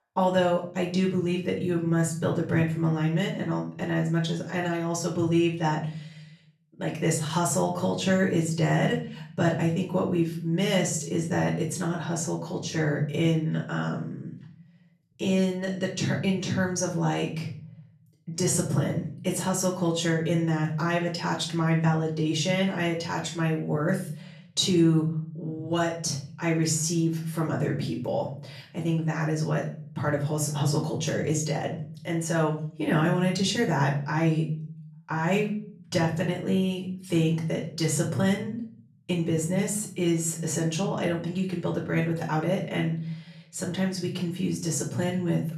although I do believe that you must build a brand from alignment and all, and as much as, and I also believe that like this hustle culture is dead. But I think what we've missed is that it's not hustle culture in, um, in the ter- in terms of like discipline it's hustle culture in that i've attached my validation i attach my worth to what i receive from other people i think that is what part of hustle culture is dead and so you know i wanted to share that i i definitely think that discipline in business is essential i don't think you can build a brand without it and sometimes we confuse discipline with